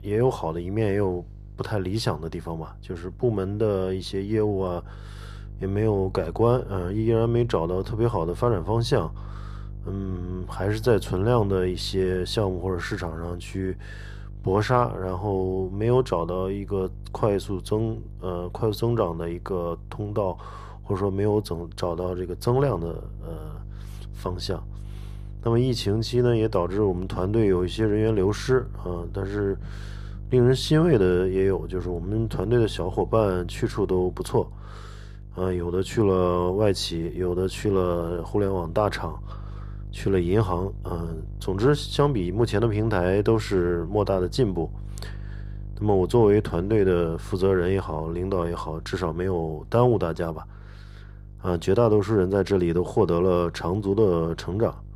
呃，也有好的一面，也有不太理想的地方吧。就是部门的一些业务啊，也没有改观，嗯、呃，依然没找到特别好的发展方向。嗯，还是在存量的一些项目或者市场上去搏杀，然后没有找到一个快速增呃快速增长的一个通道，或者说没有增找到这个增量的呃方向。那么疫情期呢，也导致我们团队有一些人员流失啊、呃，但是令人欣慰的也有，就是我们团队的小伙伴去处都不错，啊、呃，有的去了外企，有的去了互联网大厂。去了银行，嗯、呃，总之相比目前的平台都是莫大的进步。那么我作为团队的负责人也好，领导也好，至少没有耽误大家吧。啊、呃，绝大多数人在这里都获得了长足的成长